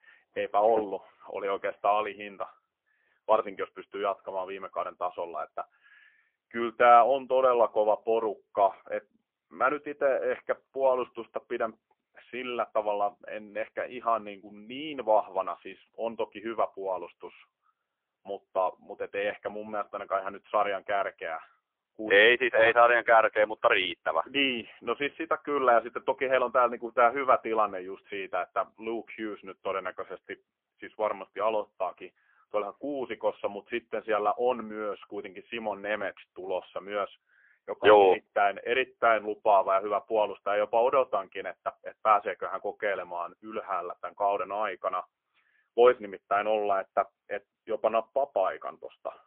ollut, oli oikeastaan alihinta. Varsinkin jos pystyy jatkamaan viime kauden tasolla, että kyllä tämä on todella kova porukka. Mä nyt itse ehkä puolustusta pidän sillä tavalla en ehkä ihan niin, kuin niin vahvana. Siis on toki hyvä puolustus, mutta, mutta ei ehkä mun mielestä ainakaan ihan nyt sarjan kärkeä. Kun... Ei siis ei sarjan kärkeä, mutta riittävä. Niin, no siis sitä kyllä. Ja sitten toki heillä on täällä niin tämä hyvä tilanne just siitä, että Luke Hughes nyt todennäköisesti, siis varmasti aloittaakin tuollehan kuusikossa. Mutta sitten siellä on myös kuitenkin Simon Nemec tulossa myös joka Joo. Erittäin, erittäin lupaava ja hyvä puolustaja. Jopa odotankin, että, että pääseekö hän kokeilemaan ylhäällä tämän kauden aikana. Voisi nimittäin olla, että, että jopa nappaa paikan tuosta